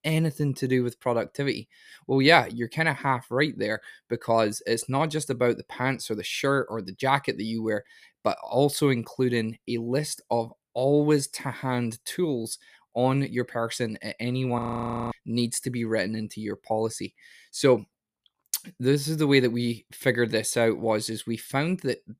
anything to do with productivity? Well, yeah, you're kind of half right there because it's not just about the pants or the shirt or the jacket that you wear, but also including a list of always to hand tools on your person at any one needs to be written into your policy. So, this is the way that we figured this out was is we found that